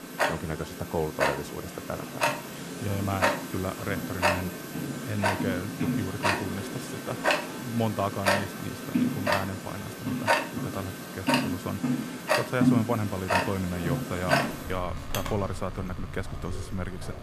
jonkinnäköisestä koulutodellisuudesta tänä päivänä. Ja, mä en kyllä rehtorina en, en oikein ju, juurikaan tunnista sitä montaakaan niistä, niistä niin kuin äänenpainoista, mitä, mitä, tällä hetkellä keskustelussa on. Sä oot Suomen vanhempaliiton liiton toiminnanjohtaja ja, ja tämä polarisaatio on näkynyt keskustelussa esimerkiksi,